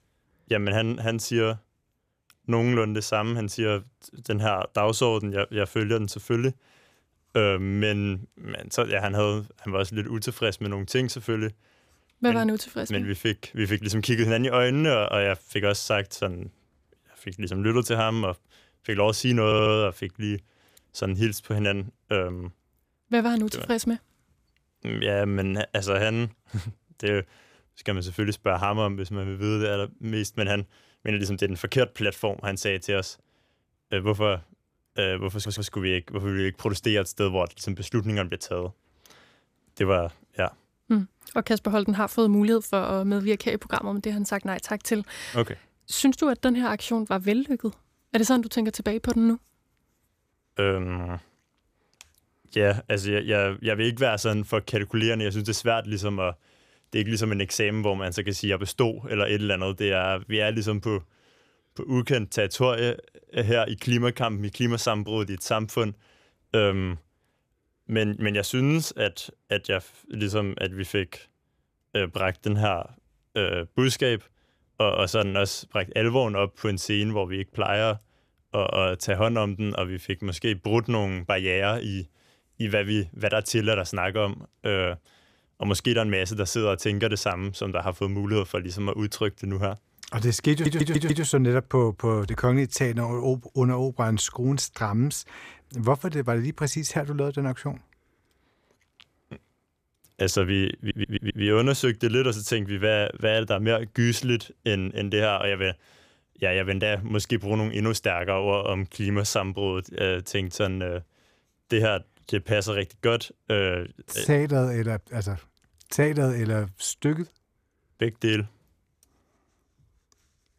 Jamen, han, han siger nogenlunde det samme. Han siger den her dagsorden, jeg, jeg følger den selvfølgelig. Øh, men men så, ja, han, havde, han var også lidt utilfreds med nogle ting, selvfølgelig. Hvad men, var han utilfreds med? Men vi fik, vi fik ligesom kigget hinanden i øjnene, og, og jeg fik også sagt sådan... Jeg fik ligesom lyttet til ham, og fik lov at sige noget, og fik lige sådan hils på hinanden. Øhm, hvad var han utilfreds var? med? Ja, men altså han, det skal man selvfølgelig spørge ham om, hvis man vil vide det allermest, men han mener ligesom, det er den forkerte platform, han sagde til os. Øh, hvorfor, øh, hvorfor skulle vi ikke, hvorfor vi ikke protestere et sted, hvor det, beslutningerne bliver taget? Det var, ja. Mm. Og Kasper Holden har fået mulighed for at medvirke i programmet, men det har han sagt nej tak til. Okay. Synes du, at den her aktion var vellykket? Er det sådan, du tænker tilbage på den nu? Ja, altså jeg, jeg, jeg, vil ikke være sådan for kalkulerende. Jeg synes, det er svært ligesom at... Det er ikke ligesom en eksamen, hvor man så kan sige, at jeg består eller et eller andet. Det er, vi er ligesom på, på udkendt territorie her i klimakampen, i klimasambruddet i et samfund. Øhm, men, men, jeg synes, at, at, jeg, ligesom, at vi fik øh, bragt den her øh, budskab, og, og, sådan også bragt alvoren op på en scene, hvor vi ikke plejer og, at tage hånd om den, og vi fik måske brudt nogle barriere i, i hvad, vi, hvad der er der at snakke om. Øh, og måske der er der en masse, der sidder og tænker det samme, som der har fået mulighed for ligesom at udtrykke det nu her. Og det skete jo så netop på, på det kongelige tag, når under operan skruen strammes. Hvorfor det, var det lige præcis her, du lavede den aktion? Altså, vi, vi undersøgte det lidt, og så tænkte vi, hvad, hvad er det, der mere gyseligt end, end det her? Og jeg vil, Ja, jeg vil endda måske bruge nogle endnu stærkere ord om klimasambrudet. Tænk sådan, øh, det her, det passer rigtig godt. Øh, teateret, eller, altså, teateret eller stykket? Begge dele.